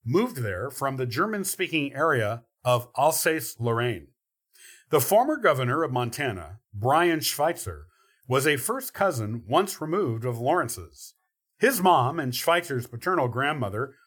moved there from the German speaking area of Alsace Lorraine. The former governor of Montana, Brian Schweitzer, was a first cousin once removed of Lawrence's. His mom and Schweitzer's paternal grandmother